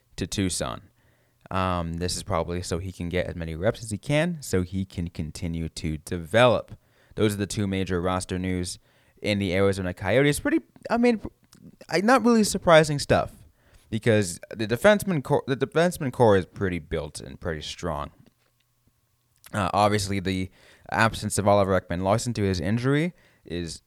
to tucson um, this is probably so he can get as many reps as he can so he can continue to develop those are the two major roster news in the Arizona Coyotes. Pretty, I mean, not really surprising stuff because the defenseman cor- the defenseman core is pretty built and pretty strong. Uh, obviously, the absence of Oliver Ekman lost to his injury is